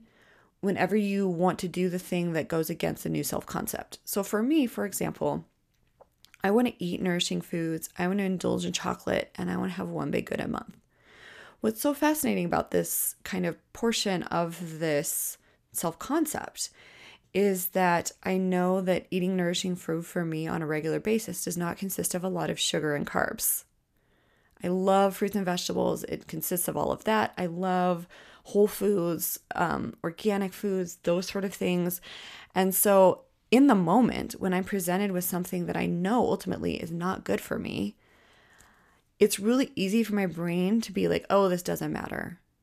whenever you want to do the thing that goes against the new self concept. So, for me, for example, I want to eat nourishing foods, I want to indulge in chocolate, and I want to have one big good a month. What's so fascinating about this kind of portion of this self concept? Is that I know that eating nourishing food for me on a regular basis does not consist of a lot of sugar and carbs. I love fruits and vegetables. It consists of all of that. I love whole foods, um, organic foods, those sort of things. And so, in the moment, when I'm presented with something that I know ultimately is not good for me, it's really easy for my brain to be like, oh, this doesn't matter.